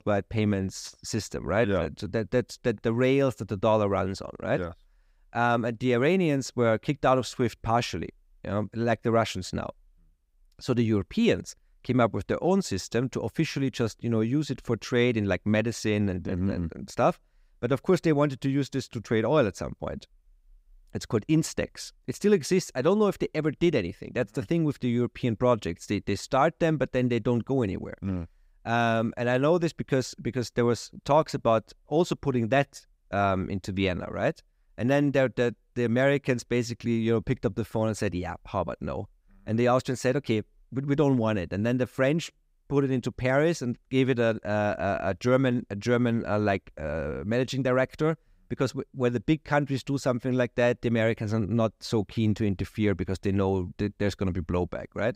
Payments System, right? Yeah. So that, that's that the rails that the dollar runs on, right? Yes. Um, and the Iranians were kicked out of SWIFT partially, you know, like the Russians now. So the Europeans came up with their own system to officially just, you know, use it for trade in like medicine and, mm-hmm. and, and stuff. But of course, they wanted to use this to trade oil at some point. It's called Instex. It still exists. I don't know if they ever did anything. That's the thing with the European projects. They, they start them, but then they don't go anywhere. Mm. Um, and I know this because, because there was talks about also putting that um, into Vienna, right? And then the, the, the Americans basically, you know, picked up the phone and said, yeah, how about no? And the Austrians said, okay, we don't want it, and then the French put it into Paris and gave it a a, a German a German uh, like uh, managing director because where the big countries do something like that, the Americans are not so keen to interfere because they know that there's going to be blowback,